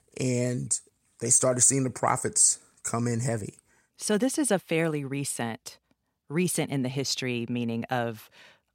And they started seeing the profits come in heavy. So, this is a fairly recent, recent in the history, meaning of